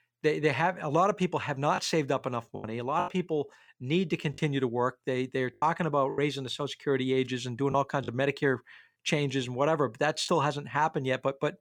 they, they have a lot of people have not saved up enough money. A lot of people need to continue to work. They they're talking about raising the Social Security ages and doing all kinds of Medicare changes and whatever, but that still hasn't happened yet. But but